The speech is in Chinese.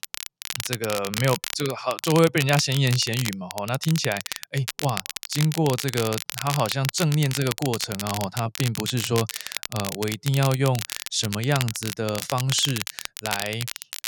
这个没有，这个好就会被人家闲言闲语嘛。哈，那听起来，哎哇，经过这个，他好像正念这个过程啊。哈，他并不是说，呃，我一定要用什么样子的方式来